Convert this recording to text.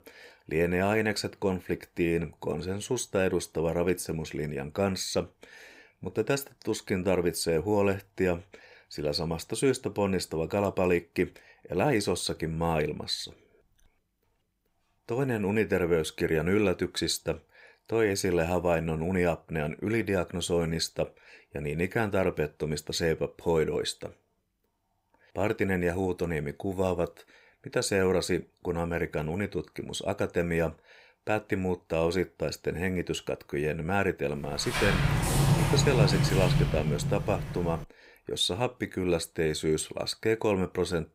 lienee ainekset konfliktiin konsensusta edustava ravitsemuslinjan kanssa, mutta tästä tuskin tarvitsee huolehtia, sillä samasta syystä ponnistava kalapalikki maailmassa. Toinen uniterveyskirjan yllätyksistä toi esille havainnon uniapnean ylidiagnosoinnista ja niin ikään tarpeettomista C-PAP-hoidoista. Partinen ja Huutoniemi kuvaavat, mitä seurasi, kun Amerikan unitutkimusakatemia päätti muuttaa osittaisten hengityskatkojen määritelmää siten, että sellaiseksi lasketaan myös tapahtuma, jossa happikyllästeisyys laskee 3